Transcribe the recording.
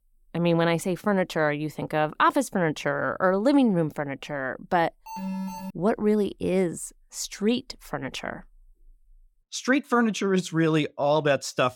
I mean, when I say furniture, you think of office furniture or living room furniture, but what really is street furniture? Street furniture is really all that stuff